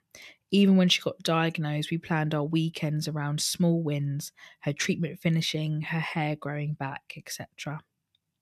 Even when she got diagnosed, we planned our weekends around small wins, her treatment finishing, her hair growing back, etc.